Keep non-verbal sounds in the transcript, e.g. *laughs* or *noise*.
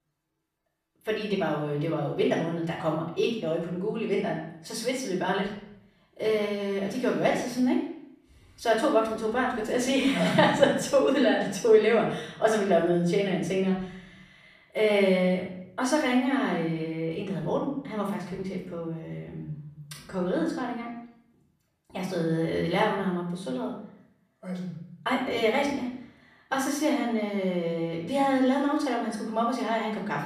fordi det var jo, jo vintermåned, der kommer ikke et øje på den gule i vinteren, så svitsede vi bare lidt, øh, og det gjorde vi jo altid sådan, ikke? Så to voksne, to børn, skulle jeg til at sige. Ja. *laughs* altså to udlærte, to elever. Og så vil der møde en tjener ind senere. Øh, og så ringer øh, en, der hedder Morten. Han var faktisk køkkenchef på øh, kokkeriet, tror jeg dengang. Jeg stod i øh, lærer under ham op på solret. Rejsen. Øh, Resen, ja. Og så siger han, øh, vi havde lavet en aftale om, at han skulle komme op og sige, hej, jeg har en kop